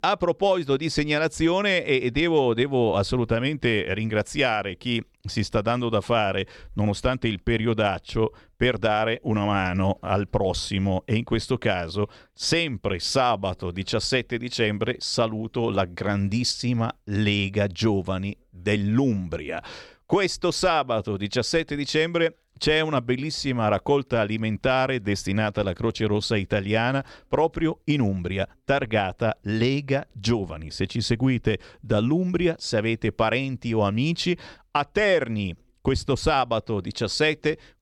a proposito di segnalazione, eh, devo, devo assolutamente ringraziare chi si sta dando da fare, nonostante il periodaccio, per dare una mano al prossimo e in questo caso, sempre sabato 17 dicembre, saluto la grandissima Lega Giovani dell'Umbria. Questo sabato 17 dicembre... C'è una bellissima raccolta alimentare destinata alla Croce Rossa Italiana proprio in Umbria, targata Lega Giovani. Se ci seguite dall'Umbria, se avete parenti o amici, a Terni! Questo sabato 17